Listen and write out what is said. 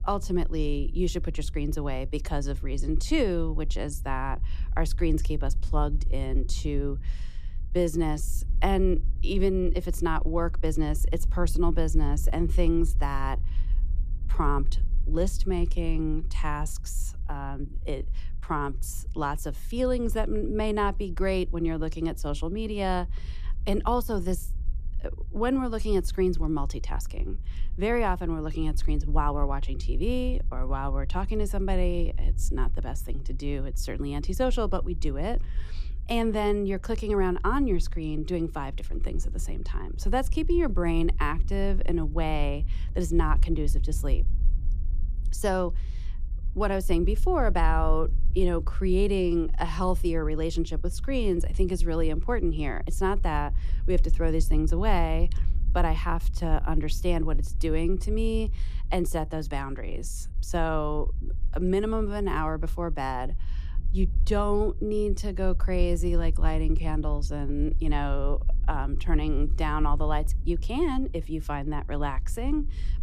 Ultimately, you should put your screens away because of reason two, which is that our screens keep us plugged into business. And even if it's not work business, it's personal business and things that prompt list making tasks. Um, it prompts lots of feelings that m- may not be great when you're looking at social media. And also, this. When we're looking at screens, we're multitasking. Very often, we're looking at screens while we're watching TV or while we're talking to somebody. It's not the best thing to do. It's certainly antisocial, but we do it. And then you're clicking around on your screen doing five different things at the same time. So that's keeping your brain active in a way that is not conducive to sleep. So, what I was saying before about you know, creating a healthier relationship with screens, I think, is really important here. It's not that we have to throw these things away, but I have to understand what it's doing to me and set those boundaries. So, a minimum of an hour before bed, you don't need to go crazy like lighting candles and, you know, um, turning down all the lights. You can if you find that relaxing,